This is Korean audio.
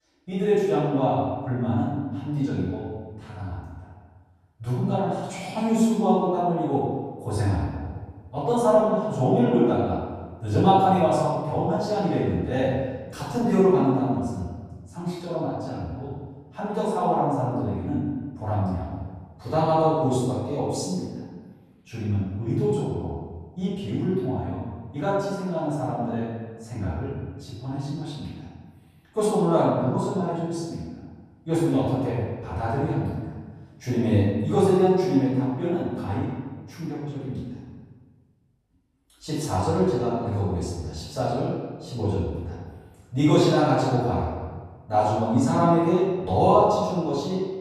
이들의 주장과 불만은 합리적이고 타당합니다. 누군가는 하루 종일 수고하고 땀 흘리고 고생하였고 어떤 사람은 하루 종일 놀다가 늦어막하니 와서 겨우 한 시간 일해있는데 같은 대우를 받는다는 것은 상식적으로 맞지 않고 합리적 사고를 하는 사람들에게는 불합리하고 부당하다고 볼 수밖에 없습니다. 주님은 의도적으로 이 비유를 통하여 이같이 생각하는 사람들의 생각을 집어내신 것입니다. 그래서 오늘날 무엇을 말해주고 있습니까? 이것을 우리는 어떻게 받아들이합니까? 주님의 이것에 대한 주님의 답변은 가히 충격적입니다. 14절을 제가 읽어보겠습니다. 14절 15절입니다. 네 것이나 가지고 가라. 나중은이 사람에게 너와 같이 주는 것이